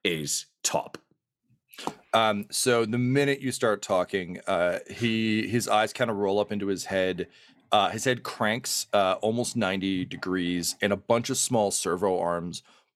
is. Top. Um, so the minute you start talking, uh, he his eyes kind of roll up into his head. Uh, his head cranks uh, almost ninety degrees, and a bunch of small servo arms